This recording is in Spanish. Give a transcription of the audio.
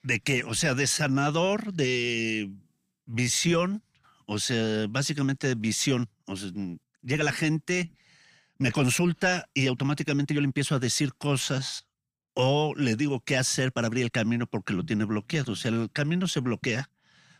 ¿De qué? O sea, de sanador, de visión, o sea, básicamente de visión. O sea, llega la gente me consulta y automáticamente yo le empiezo a decir cosas o le digo qué hacer para abrir el camino porque lo tiene bloqueado. O sea, el camino se bloquea